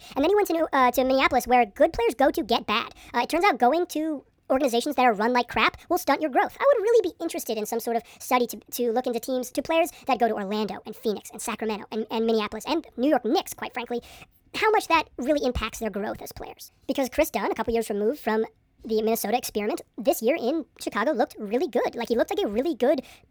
and then he went to new, uh, to Minneapolis, where good players go to get bad. Uh, it turns out going to organizations that are run like crap will stunt your growth i would really be interested in some sort of study to, to look into teams to players that go to orlando and phoenix and sacramento and, and minneapolis and new york knicks quite frankly how much that really impacts their growth as players because chris dunn a couple years removed from the minnesota experiment this year in chicago looked really good like he looked like a really good